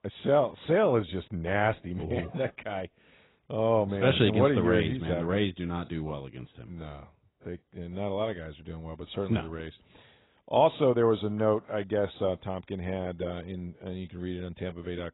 Sale Sale is just nasty, man. Ooh. That guy. Oh man, especially against the Rays, eyes, man. Having... The Rays do not do well against him. No. They, and not a lot of guys are doing well, but certainly no. the rays. also, there was a note, i guess, uh, tompkin had, uh, in, and you can read it on tampa or